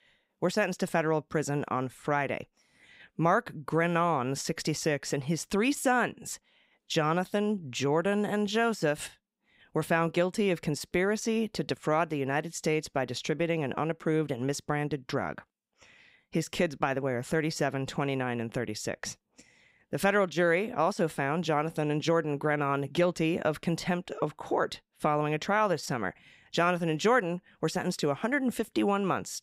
were sentenced to federal prison on Friday. Mark Grenon, 66, and his three sons, Jonathan, Jordan, and Joseph, were found guilty of conspiracy to defraud the United States by distributing an unapproved and misbranded drug. His kids, by the way, are 37, 29, and 36. The federal jury also found Jonathan and Jordan Grenon guilty of contempt of court following a trial this summer. Jonathan and Jordan were sentenced to 151 months,